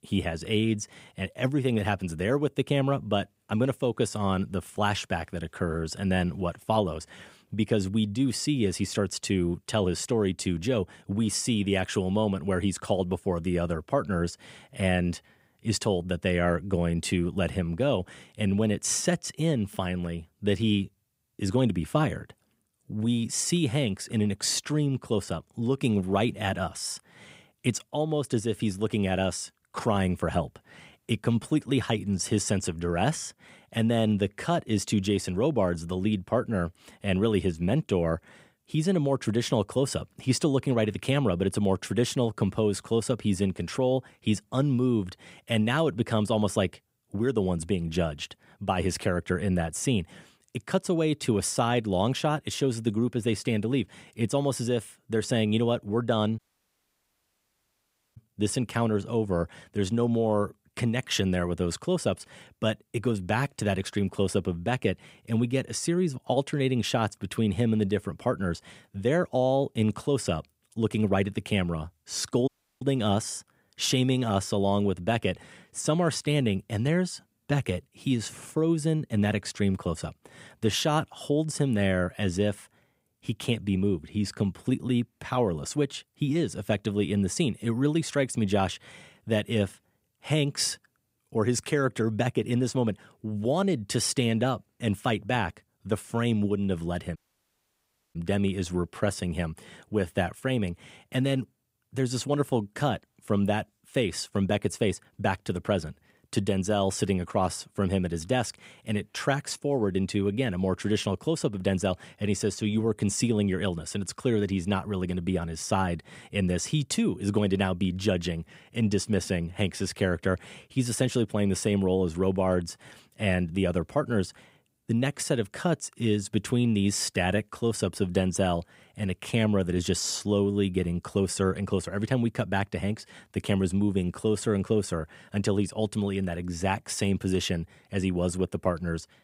he has AIDS and everything that happens there with the camera. But I'm going to focus on the flashback that occurs and then what follows. Because we do see as he starts to tell his story to Joe, we see the actual moment where he's called before the other partners and is told that they are going to let him go. And when it sets in finally that he is going to be fired, we see Hanks in an extreme close up looking right at us. It's almost as if he's looking at us crying for help. It completely heightens his sense of duress. And then the cut is to Jason Robards, the lead partner and really his mentor. He's in a more traditional close up. He's still looking right at the camera, but it's a more traditional, composed close up. He's in control. He's unmoved. And now it becomes almost like we're the ones being judged by his character in that scene. It cuts away to a side long shot. It shows the group as they stand to leave. It's almost as if they're saying, you know what, we're done. This encounter's over. There's no more. Connection there with those close ups, but it goes back to that extreme close up of Beckett, and we get a series of alternating shots between him and the different partners. They're all in close up, looking right at the camera, scolding us, shaming us along with Beckett. Some are standing, and there's Beckett. He is frozen in that extreme close up. The shot holds him there as if he can't be moved. He's completely powerless, which he is effectively in the scene. It really strikes me, Josh, that if Hanks or his character, Beckett, in this moment, wanted to stand up and fight back, the frame wouldn't have let him. Demi is repressing him with that framing. And then there's this wonderful cut from that face, from Beckett's face, back to the present. To Denzel sitting across from him at his desk, and it tracks forward into again a more traditional close up of Denzel and he says, "So you were concealing your illness, and it 's clear that he 's not really going to be on his side in this. He too is going to now be judging and dismissing hanks 's character he 's essentially playing the same role as Robards and the other partners. The next set of cuts is between these static close ups of Denzel and a camera that is just slowly getting closer and closer. Every time we cut back to Hanks, the camera's moving closer and closer until he's ultimately in that exact same position as he was with the partners.